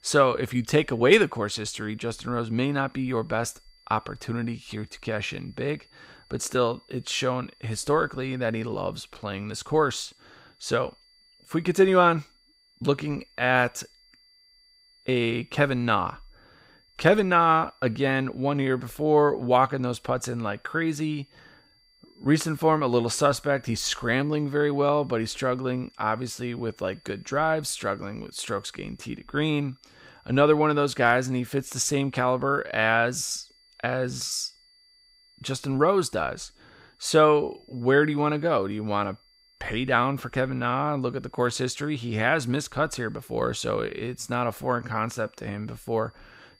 so if you take away the course history justin rose may not be your best opportunity here to cash in big but still it's shown historically that he loves playing this course so if we continue on looking at a kevin na kevin na again one year before walking those putts in like crazy recent form a little suspect he's scrambling very well but he's struggling obviously with like good drives struggling with strokes gained t to green another one of those guys and he fits the same caliber as as justin rose does so where do you want to go do you want to pay down for kevin nah look at the course history he has missed cuts here before so it's not a foreign concept to him before